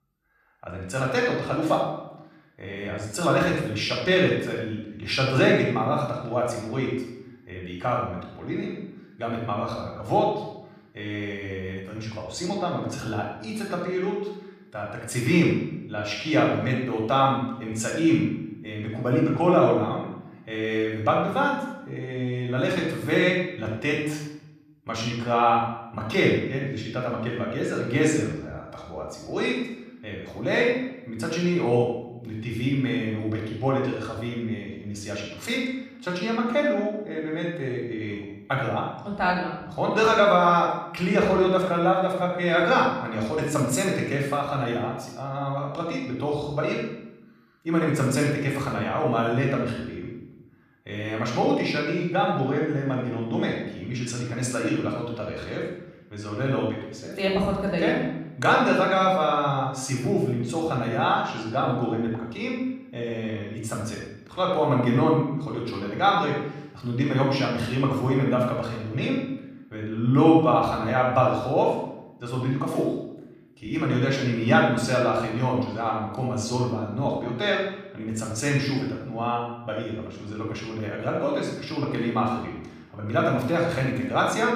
אז אני צריך לתת לו את החלופה. אז צריך ללכת ולשדרג את, את מערך התחבורה הציבורית, בעיקר במטרופולינים, גם את מערך הרכבות, אלה דברים שכבר עושים אותם, אבל צריך להאיץ את הפעילות, את התקציבים להשקיע באמת באותם אמצעים מקובלים בכל העולם, ובד בבד, ללכת ולתת מה שנקרא מקל, כן? זה שיטת המקל והגזר, גזר זה התחבורה הציבורית וכולי, מצד שני, או... נתיבים מרובי קיבולת לרכבים עם נסיעה שיתופית, מצד שני המקל הוא באמת אגרה. אותה אגרה. נכון. דרך אגב, הכלי יכול להיות דווקא לאו דווקא כאגרה. אני יכול לצמצם את היקף החנייה הפרטית בתוך, בעיר. אם אני מצמצם את היקף החנייה ומעלה את המחירים, המשמעות היא שאני גם גורם למנגנון דומה. כי מי שצריך להיכנס לעיר ולחנות את הרכב, וזה עולה לו לא הרבה כסף... תהיה פחות כדאי כן? לו. גם דרך אגב הסיבוב למצוא חנייה, שזה גם גורם לפקקים, אה, יצטמצם. בכלל פה המנגנון יכול להיות שונה לגמרי, אנחנו יודעים היום שהמחירים הגבוהים הם דווקא בחניונים, ולא בחנייה ברחוב, זה לעשות בדיוק הפוך. כי אם אני יודע שאני מיד נוסע לחניון, שזה המקום הזול והנוח ביותר, אני מצמצם שוב את התנועה בעיר, אבל שוב זה לא קשור לאגרת גודל, זה קשור לכלים האחרים. אבל מילת המפתח היא כן אינטגרציה,